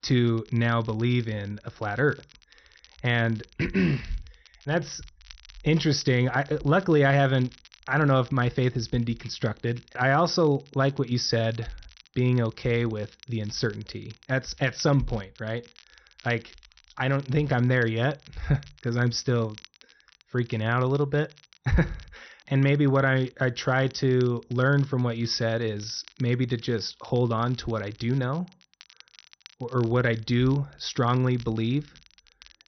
to now believe in a flat earth. And that's interesting. I luckily I haven't I don't know if my faith has been deconstructed. I also like what you said being okay with the uncertainty. That's at some point, right? Like I don't think I'm there yet because I'm still Freaking out a little bit. and maybe what I, I try to learn from what you said is maybe to just hold on to what I do know or, or what I do strongly believe.